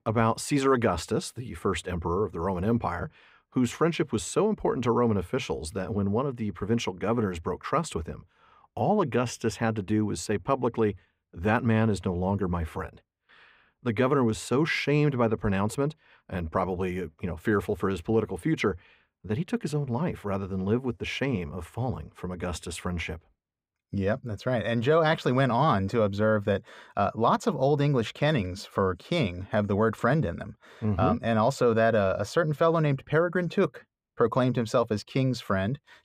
about Caesar Augustus, the first emperor of the Roman Empire. Whose friendship was so important to Roman officials that when one of the provincial governors broke trust with him, all Augustus had to do was say publicly, That man is no longer my friend. The governor was so shamed by the pronouncement and probably you know, fearful for his political future that he took his own life rather than live with the shame of falling from Augustus' friendship. Yep, that's right. And Joe actually went on to observe that uh, lots of Old English kennings for king have the word friend in them. Mm-hmm. Um, and also that a, a certain fellow named Peregrine Took proclaimed himself as king's friend